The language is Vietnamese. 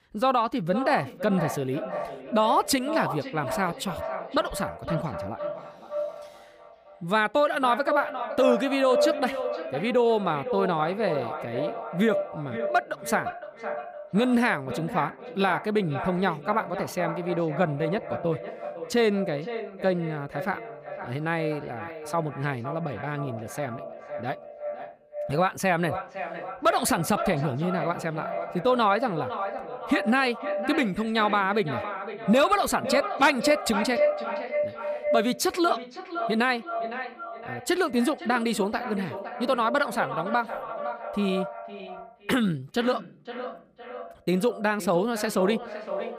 do đó thì vấn đề cần phải xử lý đó chính là việc làm sao cho bất động sản có thanh khoản trở lại và tôi đã nói với các bạn từ cái video trước đây cái video mà tôi nói về cái việc mà bất động sản, ngân hàng và chứng khoán là cái bình thông nhau. Các bạn có thể xem cái video gần đây nhất của tôi trên cái kênh Thái Phạm. Hiện nay là sau một ngày nó là 73.000 lượt xem đấy. đấy. Đấy. các bạn xem này. Bất động sản sập thì ảnh hưởng như thế nào các bạn xem lại. Thì tôi nói rằng là hiện nay cái bình thông nhau ba bình này nếu bất động sản chết, banh chết, chứng chết. Bởi vì chất lượng hiện nay, chất lượng tiến dụng đang đi xuống tại ngân hàng. Như tôi nói bất động sản và đóng băng Thì chất lượng tín dụng đang xấu nó sẽ xấu đi